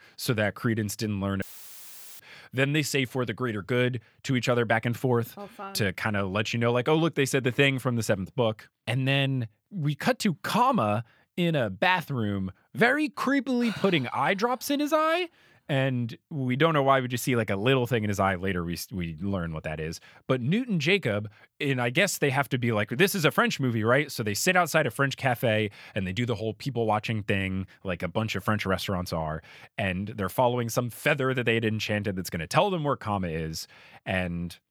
so that Credence didn't learn Then they say for the greater good to each other back and forth oh, to kind of let you know, like, oh, look, they said the thing from the seventh book, and then we cut to comma. In a bathroom, very creepily putting eye drops in his eye. And we don't know why, we just see like a little thing in his eye later. We we learn what that is. But Newton Jacob, and I guess they have to be like, this is a French movie, right? So they sit outside a French cafe and they do the whole people-watching thing, like a bunch of French restaurants are, and they're following some feather that they had enchanted that's gonna tell them where Kama is. And